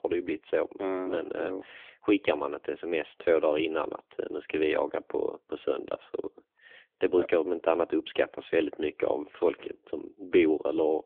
det ju blivit så. Men, mm, men skickar man ett sms två dagar innan att nu ska vi jaga på, på söndag så det brukar om ja. inte annat uppskattas väldigt mycket av folket som bor eller